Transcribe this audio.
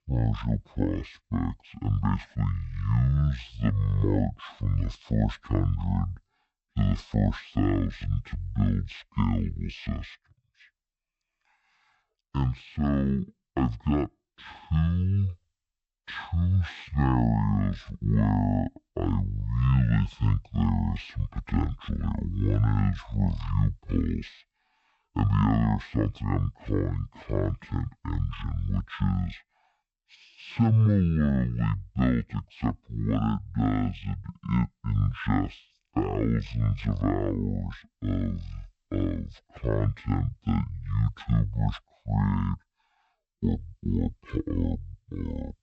or prospects and basically use the march from the first hundred to the first thousand to build scalable systems and so i've got two Two scenarios where I really think there is some potential here. One is Review Pulse, and the other is something I'm calling Content Engine, which is similarly built, except for what it does. It, it ingests thousands of hours of of content that YouTubers create, or, or or or